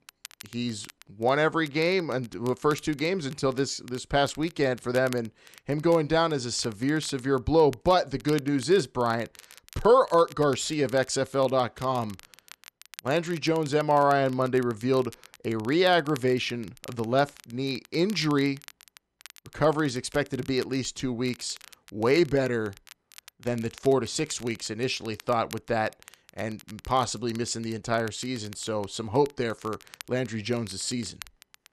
he's won every game and the well, first two games until this, this past weekend for them. And him going down is a severe, severe blow. But the good news is, Bryant, per Art Garcia of XFL.com, Landry Jones M R I on Monday revealed. A reaggravation of the left knee injury recovery is expected to be at least two weeks, way better than the four to six weeks initially thought with that, and possibly missing the entire season. So, some hope there for Landry Jones' season.